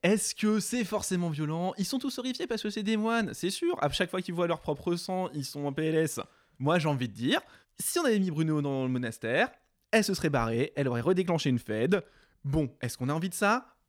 est-ce que c'est forcément violent Ils sont tous horrifiés parce que c'est des moines, c'est sûr. À chaque fois qu'ils voient leur propre sang, ils sont en PLS. Moi j'ai envie de dire. Si on avait mis Bruno dans le monastère, elle se serait barrée, elle aurait redéclenché une fête. Bon, est-ce qu'on a envie de ça